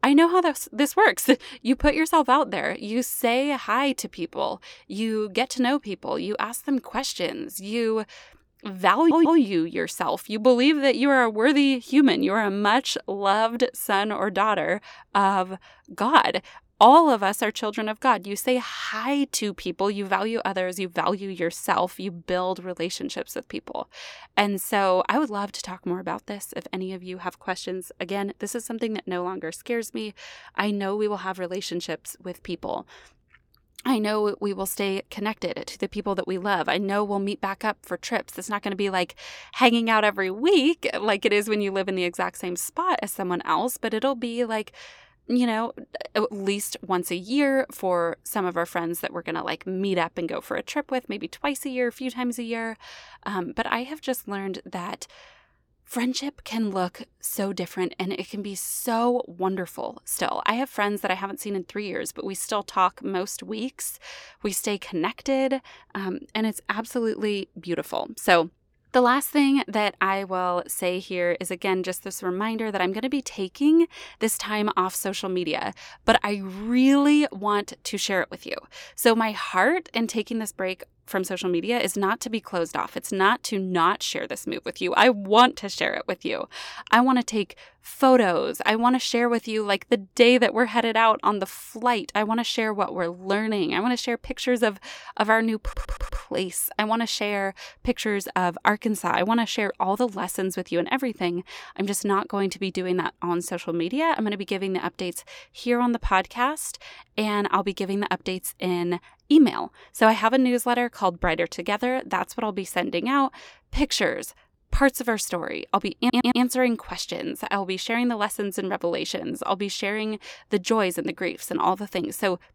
I know how this, this works. You put yourself out there, you say hi to people, you get to know people, you ask them questions, you value yourself, you believe that you are a worthy human, you are a much loved son or daughter of God. All of us are children of God. You say hi to people, you value others, you value yourself, you build relationships with people. And so I would love to talk more about this if any of you have questions. Again, this is something that no longer scares me. I know we will have relationships with people. I know we will stay connected to the people that we love. I know we'll meet back up for trips. It's not going to be like hanging out every week like it is when you live in the exact same spot as someone else, but it'll be like, you know, at least once a year for some of our friends that we're going to like meet up and go for a trip with, maybe twice a year, a few times a year. Um, but I have just learned that friendship can look so different and it can be so wonderful still. I have friends that I haven't seen in three years, but we still talk most weeks. We stay connected um, and it's absolutely beautiful. So the last thing that I will say here is again just this reminder that I'm gonna be taking this time off social media, but I really want to share it with you. So, my heart in taking this break from social media is not to be closed off it's not to not share this move with you i want to share it with you i want to take photos i want to share with you like the day that we're headed out on the flight i want to share what we're learning i want to share pictures of of our new place i want to share pictures of arkansas i want to share all the lessons with you and everything i'm just not going to be doing that on social media i'm going to be giving the updates here on the podcast and i'll be giving the updates in Email. So I have a newsletter called Brighter Together. That's what I'll be sending out pictures, parts of our story. I'll be answering questions. I'll be sharing the lessons and revelations. I'll be sharing the joys and the griefs and all the things. So